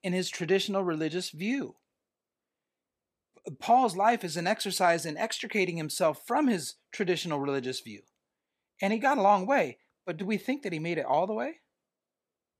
in his traditional religious view. Paul's life is an exercise in extricating himself from his traditional religious view. And he got a long way, but do we think that he made it all the way?